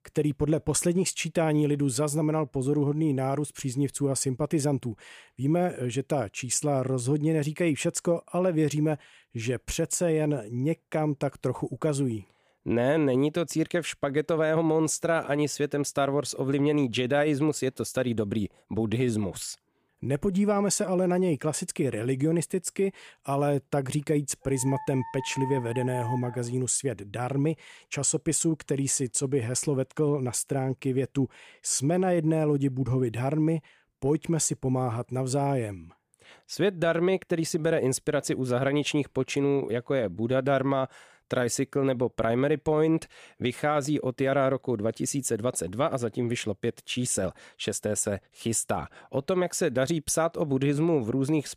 který podle posledních sčítání lidů zaznamenal pozoruhodný nárůst příznivců a sympatizantů. Víme, že ta čísla rozhodně neříkají všecko, ale věříme, že přece jen někam tak trochu ukazují. Ne, není to církev špagetového monstra ani světem Star Wars ovlivněný Jediismus, je to starý dobrý buddhismus. Nepodíváme se ale na něj klasicky religionisticky, ale tak říkajíc prismatem pečlivě vedeného magazínu Svět Darmy, časopisu, který si coby by heslo vetkl na stránky větu Jsme na jedné lodi budhovi Darmy, pojďme si pomáhat navzájem. Svět darmy, který si bere inspiraci u zahraničních počinů, jako je Buddha Dharma, Tricycle nebo Primary Point, vychází od jara roku 2022 a zatím vyšlo pět čísel. Šesté se chystá. O tom, jak se daří psát o buddhismu v různých